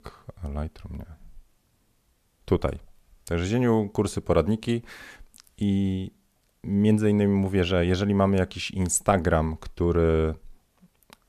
Lightroom. Nie. Tutaj, Też zieniu kursy, poradniki i Między innymi mówię, że jeżeli mamy jakiś Instagram, który